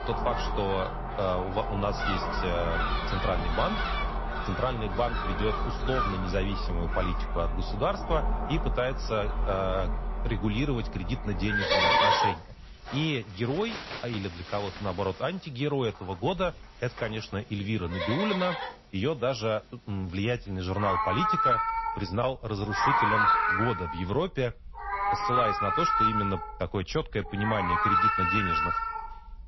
тот факт, что у нас есть Центральный банк. Центральный банк ведет условно независимую политику от государства и пытается регулировать кредитно-денежные отношения. И герой, или для кого-то наоборот антигерой этого года, это, конечно, Эльвира Набиулина, ее даже влиятельный журнал ⁇ Политика ⁇ Признал разрушителем года в Европе, ссылаясь на то, что именно такое четкое понимание кредитно-денежных